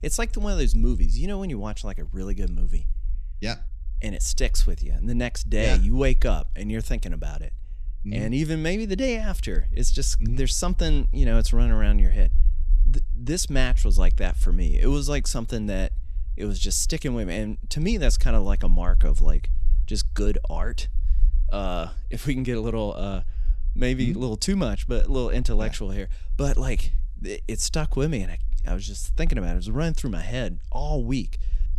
It's like the, one of those movies. You know, when you watch like a really good movie. Yeah. And it sticks with you. And the next day yeah. you wake up and you're thinking about it. Mm-hmm. And even maybe the day after, it's just, mm-hmm. there's something, you know, it's running around in your head. Th- this match was like that for me. It was like something that it was just sticking with me. And to me, that's kind of like a mark of like just good art. Uh, If we can get a little, uh, maybe mm-hmm. a little too much, but a little intellectual yeah. here. But like it, it stuck with me. And I, I was just thinking about it. It was running through my head all week.